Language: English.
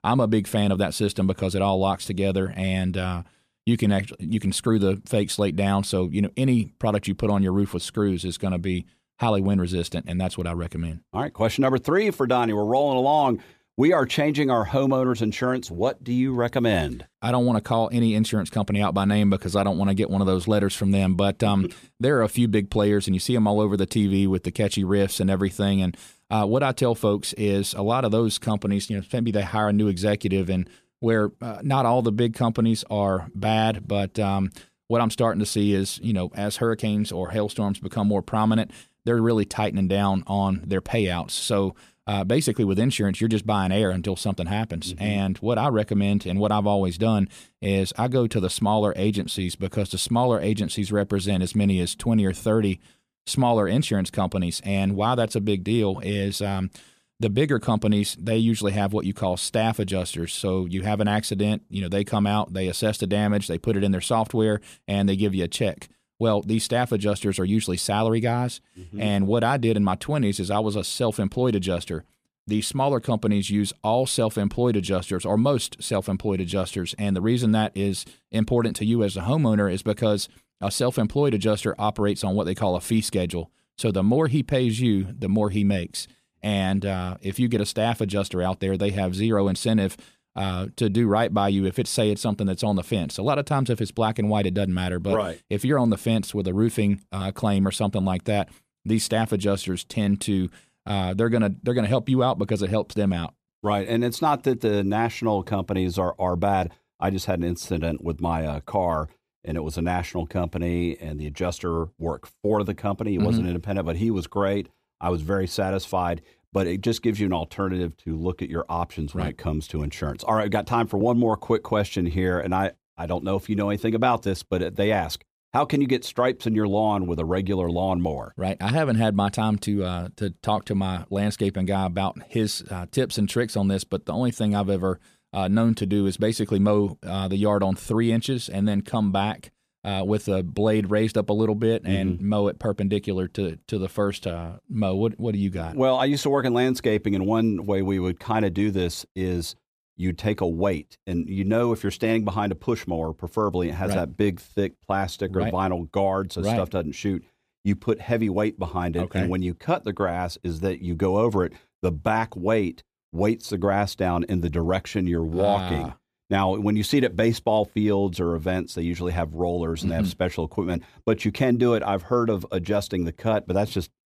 I I'm a big fan of that system because it all locks together, and uh, you can actually you can screw the fake slate down. So you know any product you put on your roof with screws is going to be highly wind resistant, and that's what I recommend. All right, question number three for Donnie. We're rolling along. We are changing our homeowners insurance. What do you recommend? I don't want to call any insurance company out by name because I don't want to get one of those letters from them. But um, there are a few big players, and you see them all over the TV with the catchy riffs and everything. And uh, what I tell folks is a lot of those companies, you know, maybe they hire a new executive, and where uh, not all the big companies are bad. But um, what I'm starting to see is, you know, as hurricanes or hailstorms become more prominent, they're really tightening down on their payouts. So, uh, basically with insurance you're just buying air until something happens mm-hmm. and what i recommend and what i've always done is i go to the smaller agencies because the smaller agencies represent as many as 20 or 30 smaller insurance companies and why that's a big deal is um, the bigger companies they usually have what you call staff adjusters so you have an accident you know they come out they assess the damage they put it in their software and they give you a check well, these staff adjusters are usually salary guys. Mm-hmm. And what I did in my 20s is I was a self employed adjuster. These smaller companies use all self employed adjusters or most self employed adjusters. And the reason that is important to you as a homeowner is because a self employed adjuster operates on what they call a fee schedule. So the more he pays you, the more he makes. And uh, if you get a staff adjuster out there, they have zero incentive. Uh, to do right by you, if it's say it's something that's on the fence. A lot of times, if it's black and white, it doesn't matter. But right. if you're on the fence with a roofing uh, claim or something like that, these staff adjusters tend to uh, they're gonna they're gonna help you out because it helps them out. Right, and it's not that the national companies are are bad. I just had an incident with my uh, car, and it was a national company, and the adjuster worked for the company. He wasn't mm-hmm. independent, but he was great. I was very satisfied. But it just gives you an alternative to look at your options when right. it comes to insurance. All right, we've got time for one more quick question here, and I, I don't know if you know anything about this, but they ask, how can you get stripes in your lawn with a regular lawnmower? Right, I haven't had my time to uh, to talk to my landscaping guy about his uh, tips and tricks on this, but the only thing I've ever uh, known to do is basically mow uh, the yard on three inches and then come back. Uh, with a blade raised up a little bit and mm-hmm. mow it perpendicular to, to the first uh, mow what, what do you got well i used to work in landscaping and one way we would kind of do this is you take a weight and you know if you're standing behind a push mower preferably it has right. that big thick plastic or right. vinyl guard so right. stuff doesn't shoot you put heavy weight behind it okay. and when you cut the grass is that you go over it the back weight weights the grass down in the direction you're walking uh. Now, when you see it at baseball fields or events, they usually have rollers and they mm-hmm. have special equipment, but you can do it. I've heard of adjusting the cut, but that's